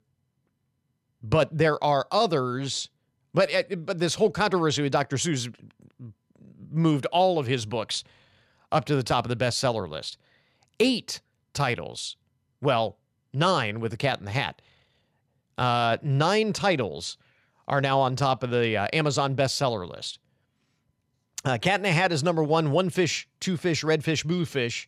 but there are others. But, but this whole controversy with Dr. Seuss moved all of his books up to the top of the bestseller list. Eight titles, well, nine with The Cat in the Hat. Uh, nine titles are now on top of the uh, Amazon bestseller list. Uh, Cat in a Hat is number one. One Fish, Two Fish, Red Fish, blue Fish